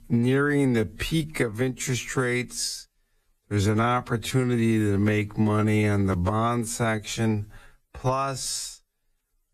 nearing the peak of interest rates. There's an opportunity to make money on the bond section, plus